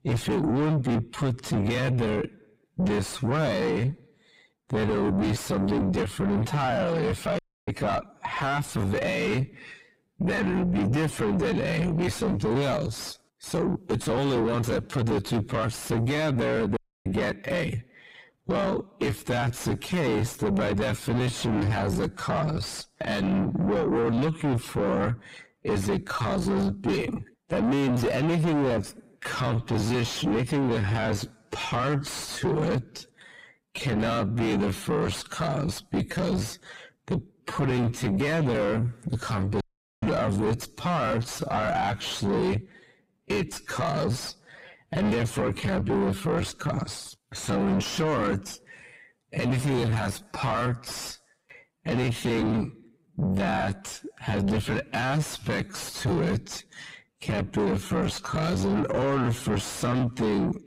If it wouldn't be put together this way, then it would be something different entirely. If I take out half of A, then it would be different than A. It would be something else. So it's only once I put the two parts together that I get A. Well, if that's the case, then by definition it has a cause. And what we're looking for is a cause as a being. That means anything that's composition, anything that has parts to it, cannot be the first cause because the putting together, the composition of its parts, are actually its cause and therefore it can't be the first cause. So in short, anything that has parts, anything, that has different aspects to it can't be the first cause. In order for something